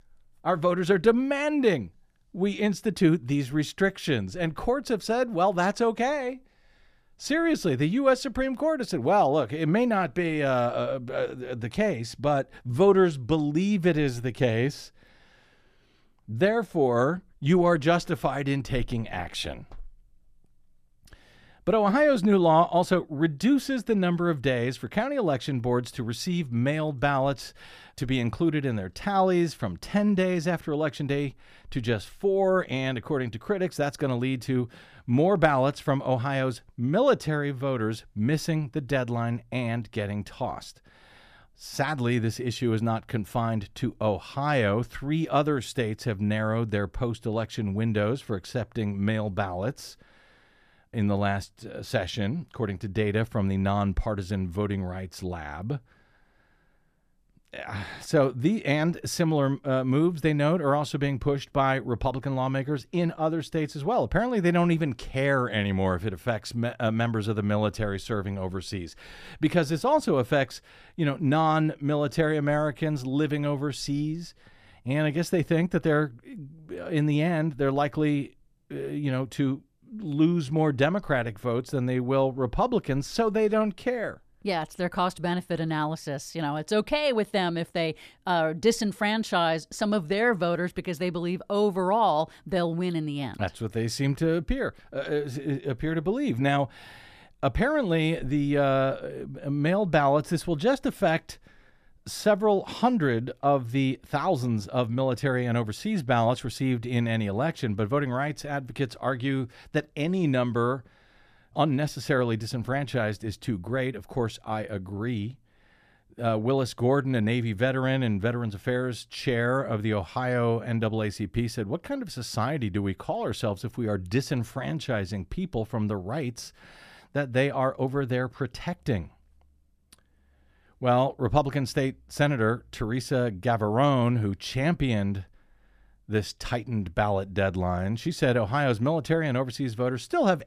Our voters are demanding we institute these restrictions. And courts have said, well, that's okay. Seriously, the US Supreme Court has said, well, look, it may not be uh, uh, uh, the case, but voters believe it is the case. Therefore, you are justified in taking action. But Ohio's new law also reduces the number of days for county election boards to receive mail ballots to be included in their tallies from 10 days after Election Day to just four. And according to critics, that's going to lead to more ballots from Ohio's military voters missing the deadline and getting tossed. Sadly, this issue is not confined to Ohio. Three other states have narrowed their post election windows for accepting mail ballots. In the last session, according to data from the nonpartisan voting rights lab. So, the and similar uh, moves they note are also being pushed by Republican lawmakers in other states as well. Apparently, they don't even care anymore if it affects me- uh, members of the military serving overseas because this also affects, you know, non military Americans living overseas. And I guess they think that they're, in the end, they're likely, uh, you know, to lose more democratic votes than they will Republicans, so they don't care. yeah, it's their cost benefit analysis. You know, it's okay with them if they uh, disenfranchise some of their voters because they believe overall they'll win in the end. That's what they seem to appear uh, appear to believe. Now, apparently, the uh, mail ballots, this will just affect, Several hundred of the thousands of military and overseas ballots received in any election, but voting rights advocates argue that any number unnecessarily disenfranchised is too great. Of course, I agree. Uh, Willis Gordon, a Navy veteran and Veterans Affairs chair of the Ohio NAACP, said, What kind of society do we call ourselves if we are disenfranchising people from the rights that they are over there protecting? Well, Republican State Senator Teresa Gavarone, who championed this tightened ballot deadline, she said Ohio's military and overseas voters still have